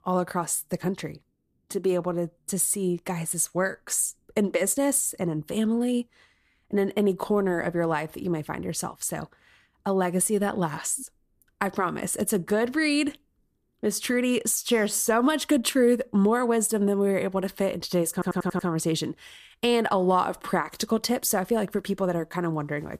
all across the country to be able to, to see guys' works in business and in family and in any corner of your life that you may find yourself. So, a legacy that lasts. I promise. It's a good read. Ms. Trudy shares so much good truth, more wisdom than we were able to fit in today's conversation, and a lot of practical tips. So I feel like for people that are kind of wondering